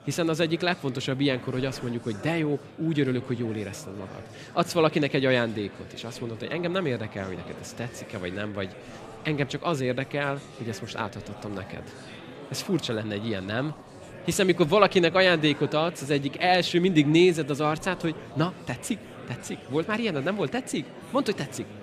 Hiszen az egyik legfontosabb ilyenkor, hogy azt mondjuk, hogy de jó, úgy örülök, hogy jól érezted magad. Adsz valakinek egy ajándékot, és azt mondod, hogy engem nem érdekel, hogy neked ez tetszik-e, vagy nem, vagy engem csak az érdekel, hogy ezt most átadottam neked. Ez furcsa lenne egy ilyen, nem? Hiszen amikor valakinek ajándékot adsz, az egyik első mindig nézed az arcát, hogy na, tetszik? Tetszik? Volt már ilyen, nem volt? Tetszik? Mondd, hogy tetszik.